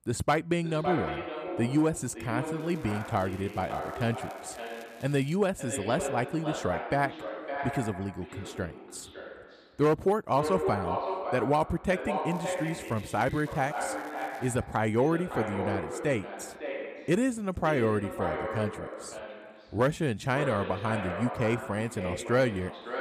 Despite being number one, the US is constantly being targeted by other countries, and the US is less likely to strike back because of legal constraints. The report also found that while protecting industries from cyber attacks is a priority for the United States, it isn't a priority for other countries. Russia and China are behind the UK, France, and Australia.